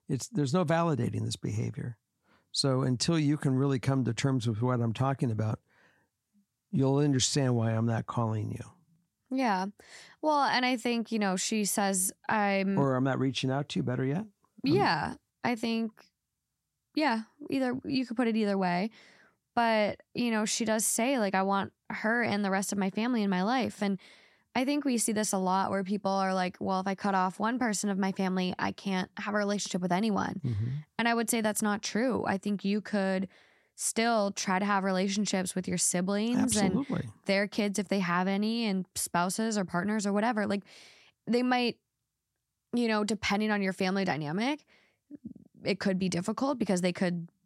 it's There's no validating this behavior, so until you can really come to terms with what I'm talking about, you'll understand why I'm not calling you, yeah, well, and I think you know she says i'm or I'm not reaching out to you better yet, yeah, um, I think. Yeah, either you could put it either way. But, you know, she does say, like, I want her and the rest of my family in my life. And I think we see this a lot where people are like, well, if I cut off one person of my family, I can't have a relationship with anyone. Mm-hmm. And I would say that's not true. I think you could still try to have relationships with your siblings Absolutely. and their kids if they have any, and spouses or partners or whatever. Like, they might, you know, depending on your family dynamic, it could be difficult because they could,